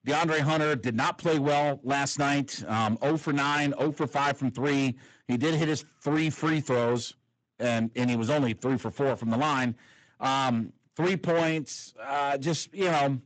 DeAndre Hunter did not play well last night um, 0 for 9, 0 for 5 from 3. He did hit his three free throws, and, and he was only 3 for 4 from the line. Um, three points, uh, just, you know,